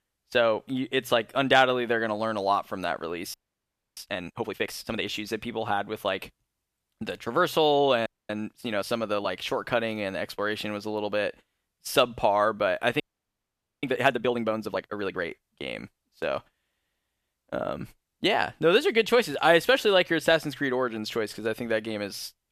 so you, it's like undoubtedly they're gonna learn a lot from that release and hopefully fix some of the issues that people had with like the traversal and you know some of the like shortcutting and exploration was a little bit subpar, but I think that it had the building bones of like a really great game. So, um, yeah, no, those are good choices. I especially like your Assassin's Creed Origins choice because I think that game is